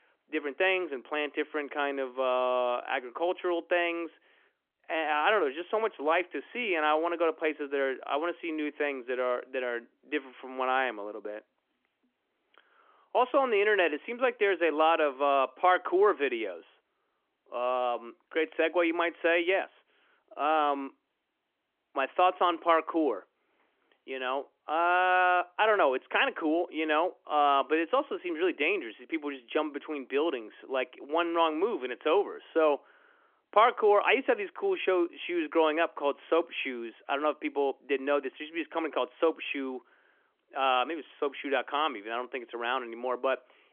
different things and plant different kind of uh, agricultural things and I don't know there's just so much life to see and I want to go to places that are I want to see new things that are that are different from what I am a little bit also on the internet it seems like there's a lot of uh, parkour videos um, great segue you might say yes um, my thoughts on parkour you know. Uh, I don't know, it's kind of cool, you know, uh, but it also seems really dangerous, these people just jump between buildings, like, one wrong move and it's over, so, parkour, I used to have these cool sho- shoes growing up called soap shoes, I don't know if people didn't know this, there used to be this company called Soap Shoe, uh, maybe it was soapshoe.com even, I don't think it's around anymore, but